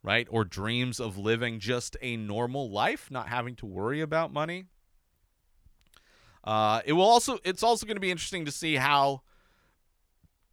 right or dreams of living just a normal life not having to worry about money uh, it will also it's also going to be interesting to see how